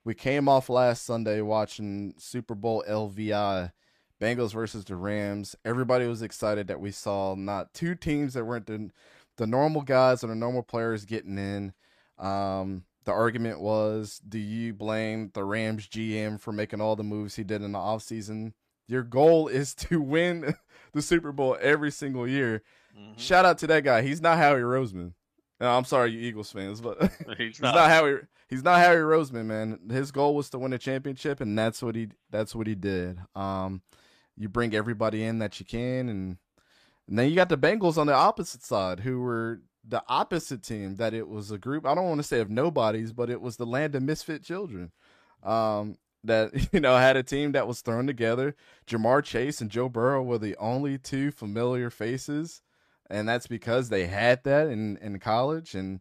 we came off last sunday watching super bowl lvi bengals versus the rams everybody was excited that we saw not two teams that weren't the, the normal guys and the normal players getting in um, the argument was do you blame the rams gm for making all the moves he did in the offseason your goal is to win the super bowl every single year mm-hmm. shout out to that guy he's not harry roseman no, i'm sorry you eagles fans but he's, he's not. not harry he's not harry roseman man his goal was to win a championship and that's what he that's what he did um you bring everybody in that you can and, and then you got the bengals on the opposite side who were the opposite team that it was a group i don't want to say of nobodies but it was the land of misfit children um that you know had a team that was thrown together, Jamar Chase and Joe Burrow were the only two familiar faces, and that 's because they had that in, in college and